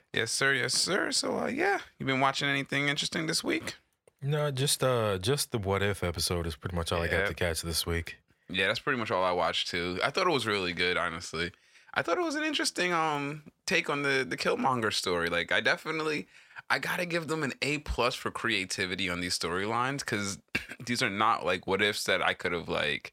Yes, sir. Yes, sir. So, uh, yeah, you been watching anything interesting this week? No, just uh, just the What If episode is pretty much all yeah. I got to catch this week. Yeah, that's pretty much all I watched too. I thought it was really good. Honestly, I thought it was an interesting um take on the the Killmonger story. Like, I definitely i gotta give them an a plus for creativity on these storylines because these are not like what ifs that i like, could have like